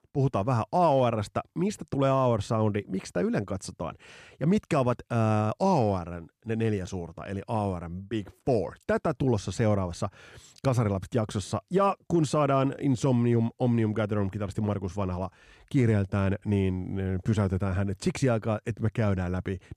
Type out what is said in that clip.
puhutaan vähän AORsta, mistä tulee AOR Soundi, miksi sitä ylen katsotaan, ja mitkä ovat äh, AORn ne neljä suurta, eli AOR Big Four. Tätä tulossa seuraavassa Kasarilapset-jaksossa, ja kun saadaan Insomnium, Omnium Gatherum, kitaristi Markus Vanhala, kirjeltään, niin pysäytetään hänet siksi aikaa, että me käydään läpi